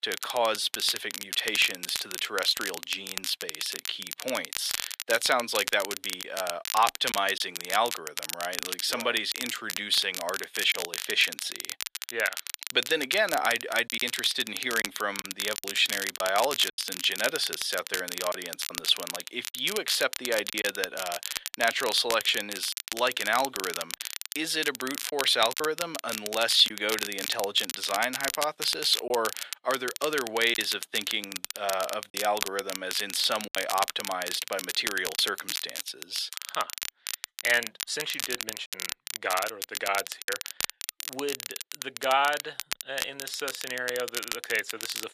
to cause specific mutations to the terrestrial gene space at key points. That sounds like that would be uh, optimizing the algorithm, right? Like somebody's yeah. introducing artificial efficiency. Yeah, but then again, I'd I'd be interested in hearing from the evolutionary biologists and geneticists out there in the audience on this one. Like, if you accept the idea that uh, natural selection is like an algorithm, is it a brute force algorithm? Unless you go to the intelligent design hypothesis, or are there other ways of thinking uh, of the algorithm as in some way optimized by material circumstances? Huh? And since you did mention God or the gods here would the god uh, in this uh, scenario the, okay so this is a